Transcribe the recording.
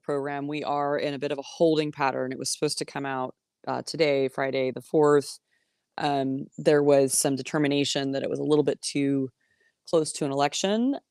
program. We are in a bit of a holding pattern. It was supposed to come out uh, today, Friday, the fourth. Um, there was some determination that it was a little bit too close to an election.